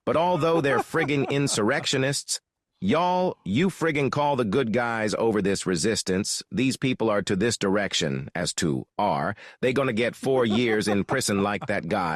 but although they're friggin' insurrectionists y'all you friggin' call the good guys over this resistance these people are to this direction as to are they gonna get four years in prison like that